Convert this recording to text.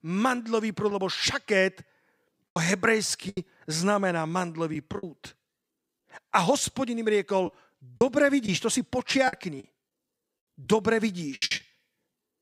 mandlový prúd, lebo šakét po hebrejsky znamená mandlový prúd. A hospodin im riekol, Dobre vidíš, to si počiarkni. Dobre vidíš.